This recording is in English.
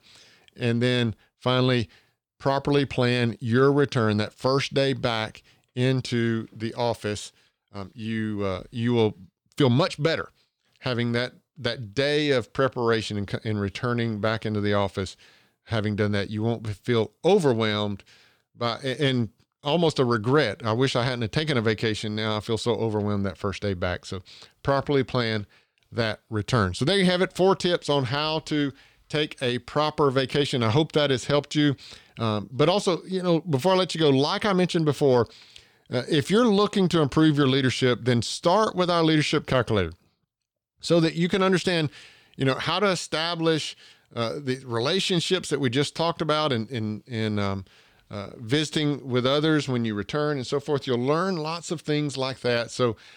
and then finally properly plan your return that first day back into the office um, you uh, you will feel much better having that that day of preparation and, and returning back into the office, having done that, you won't feel overwhelmed by and almost a regret. I wish I hadn't taken a vacation. Now I feel so overwhelmed that first day back. So, properly plan that return. So, there you have it four tips on how to take a proper vacation. I hope that has helped you. Um, but also, you know, before I let you go, like I mentioned before, uh, if you're looking to improve your leadership, then start with our leadership calculator. So that you can understand, you know how to establish uh, the relationships that we just talked about, and in, in, in um, uh, visiting with others when you return and so forth, you'll learn lots of things like that. So, uh,